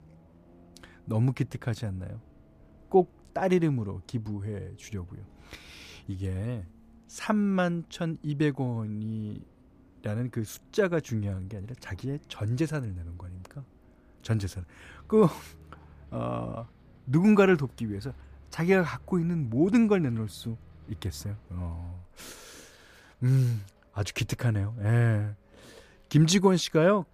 너무 기특하지 않나요 꼭딸 이름으로 기부해 주려구요 이게 (3만 1200원이라는) 그 숫자가 중요한 게 아니라 자기의 전 재산을 내는 놓거 아닙니까 전재산그 어, 누군가를 돕기 위해서 자기가 갖고 있는 모든 걸 내놓을 수 있겠어요 어. 음~ 아주 기특하네요 예.